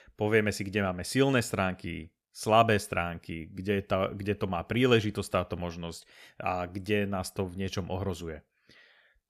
Povieme si, kde máme silné stránky, slabé stránky, kde to, kde to má príležitosť, táto možnosť a kde nás to v niečom ohrozuje.